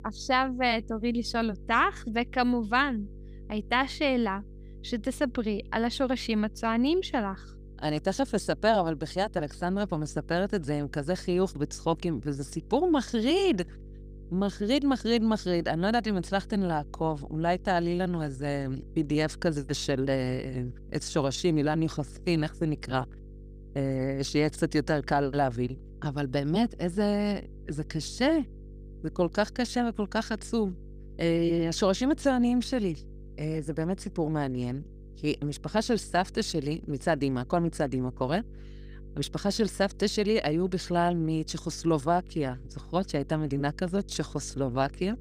תורי לשאול אותך, וכמובן, הייתה שאלה שתספרי על השורשים הצוענים שלך. אני תכף אספר, אבל בחייאת אלכסנדרה פה מספרת את זה עם כזה חיוך וצחוקים, וזה סיפור מחריד. מחריד, מחריד, מחריד. אני לא יודעת אם הצלחתם לעקוב, אולי תעלי לנו איזה PDF כזה של עץ אה, שורשים, אילן חוספין, איך זה נקרא? אה, שיהיה קצת יותר קל להבין. אבל באמת, איזה... זה קשה. זה כל כך קשה וכל כך עצוב. אה, השורשים הציוניים שלי. אה, זה באמת סיפור מעניין. כי המשפחה של סבתא שלי, מצד אימא, הכל מצד אימא קורה, המשפחה של סבתא שלי היו בכלל מצ'כוסלובקיה. זוכרות שהייתה מדינה כזאת, צ'כוסלובקיה?